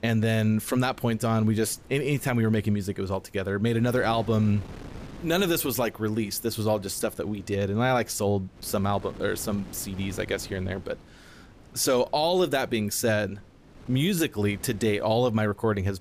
And then from that point on, we just, anytime we were making music, it was all together. Made another album. None of this was like released. This was all just stuff that we did. And I like sold some album or some CDs, I guess, here and there. But so all of that being said, musically to date, all of my recording has